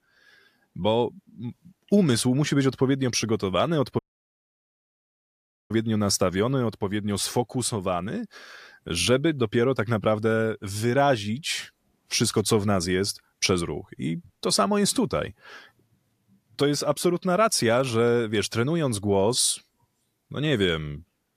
Bo umysł musi być odpowiednio przygotowany, odpowiednio nastawiony, odpowiednio sfokusowany, żeby dopiero tak naprawdę wyrazić wszystko, co w nas jest. Przez ruch. I to samo jest tutaj. To jest absolutna racja, że wiesz, trenując głos, no nie wiem,